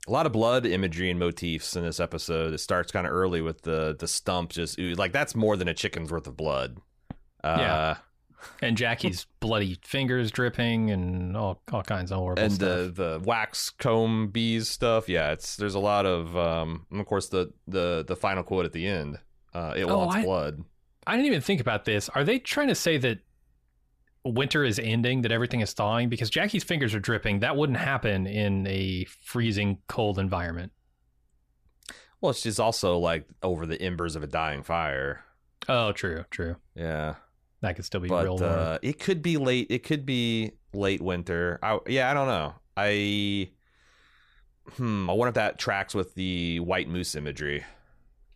a lot of blood imagery and motifs in this episode it starts kind of early with the the stump just like that's more than a chicken's worth of blood uh yeah. And Jackie's bloody fingers dripping, and all all kinds of horrible and stuff. And the, the wax comb bees stuff. Yeah, it's there's a lot of, um, and of course the the the final quote at the end. Uh, it oh, wants I, blood. I didn't even think about this. Are they trying to say that winter is ending? That everything is thawing? Because Jackie's fingers are dripping. That wouldn't happen in a freezing cold environment. Well, it's just also like over the embers of a dying fire. Oh, true, true. Yeah that could still be but, real uh, it could be late it could be late winter I, yeah I don't know I hmm I wonder if that tracks with the white moose imagery